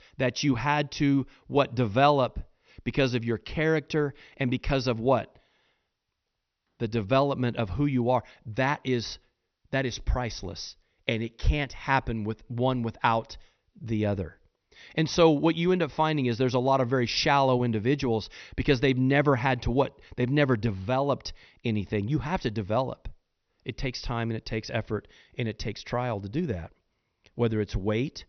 that you had to what develop because of your character and because of what the development of who you are that is that is priceless and it can't happen with one without the other and so, what you end up finding is there's a lot of very shallow individuals because they've never had to what? They've never developed anything. You have to develop. It takes time and it takes effort and it takes trial to do that. Whether it's weight,